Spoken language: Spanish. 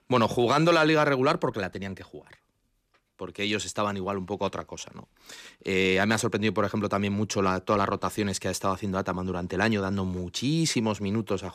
bueno, jugando la liga regular porque la tenían que jugar. Porque ellos estaban igual un poco a otra cosa, ¿no? Eh, a mí me ha sorprendido, por ejemplo, también mucho la, todas las rotaciones que ha estado haciendo Ataman durante el año, dando muchísimos minutos a